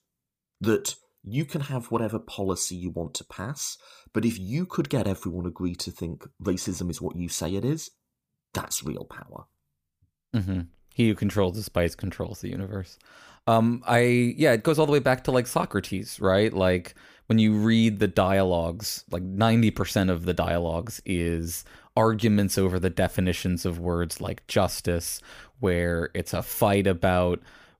That you can have whatever policy you want to pass, but if you could get everyone agree to think racism is what you say it is, that's real power. Mm hmm he who controls the spice controls the universe um, i yeah it goes all the way back to like socrates right like when you read the dialogues like 90% of the dialogues is arguments over the definitions of words like justice where it's a fight about